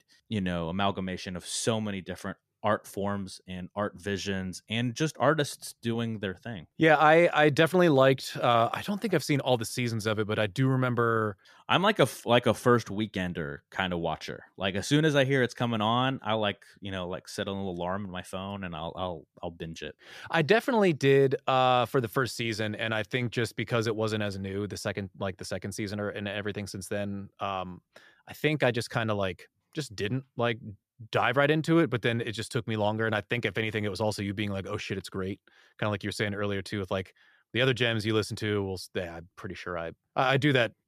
you know, amalgamation of so many different. Art forms and art visions, and just artists doing their thing. Yeah, I I definitely liked. uh, I don't think I've seen all the seasons of it, but I do remember. I'm like a like a first weekender kind of watcher. Like as soon as I hear it's coming on, I like you know like set a little alarm on my phone, and I'll I'll I'll binge it. I definitely did uh, for the first season, and I think just because it wasn't as new, the second like the second season or and everything since then, um, I think I just kind of like just didn't like dive right into it, but then it just took me longer. And I think if anything, it was also you being like, oh shit, it's great. Kind of like you're saying earlier too, with like the other gems you listen to will yeah, I'm pretty sure I I do that